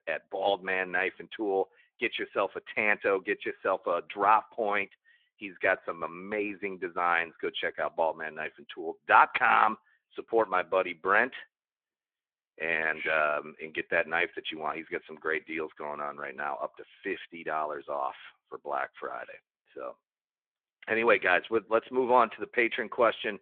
at Baldman Knife and Tool. Get yourself a Tanto, get yourself a drop point. He's got some amazing designs. Go check out baldmanknifeandtool.com. Support my buddy Brent and um, and get that knife that you want. He's got some great deals going on right now, up to fifty dollars off for Black Friday. So anyway, guys, let's move on to the patron question